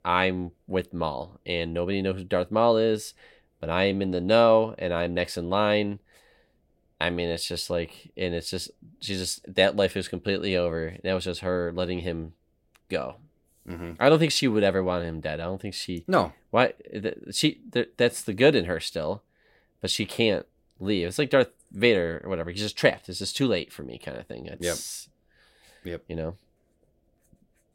I'm with Maul, and nobody knows who Darth Maul is. I am in the know, and I'm next in line. I mean, it's just like, and it's just she's just that life is completely over. And that was just her letting him go. Mm-hmm. I don't think she would ever want him dead. I don't think she. No. Why? Th- she th- that's the good in her still, but she can't leave. It's like Darth Vader or whatever. He's just trapped. It's just too late for me, kind of thing. It's, Yep. yep. You know.